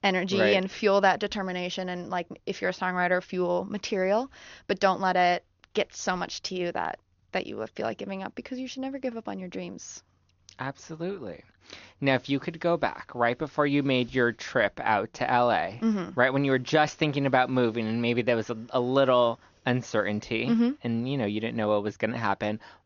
energy right. and fuel that determination and like if you're a songwriter fuel material but don't let it get so much to you that that you would feel like giving up because you should never give up on your dreams absolutely now if you could go back right before you made your trip out to la mm-hmm. right when you were just thinking about moving and maybe there was a, a little uncertainty mm-hmm. and you know you didn't know what was going to happen